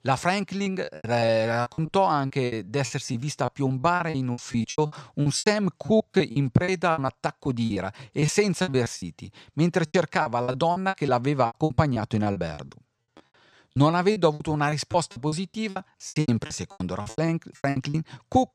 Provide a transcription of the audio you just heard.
La Franklin raccontò anche d'essersi vista piombare in ufficio un Sam Cooke in preda a un attacco di ira e senza avversiti, mentre cercava la donna che l'aveva accompagnato in albergo. Non avendo avuto una risposta positiva, sempre secondo la Franklin,